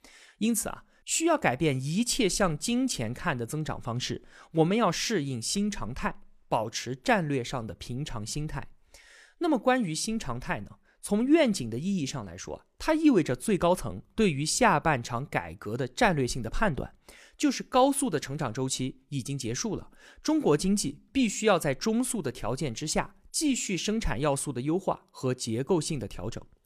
，因此啊，需要改变一切向金钱看的增长方式。我们要适应新常态，保持战略上的平常心态。那么关于新常态呢？从愿景的意义上来说，它意味着最高层对于下半场改革的战略性的判断，就是高速的成长周期已经结束了，中国经济必须要在中速的条件之下继续生产要素的优化和结构性的调整